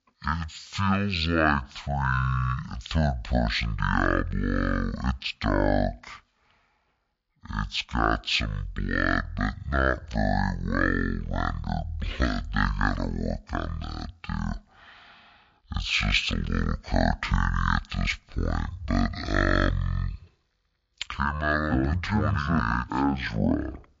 it feels like three third person diablo it's dark it's got some blood but not very well rendered blood they got to work on that too it's just a little cartoony at this point but um came out dungeons on the 28th. Dungeons of ezra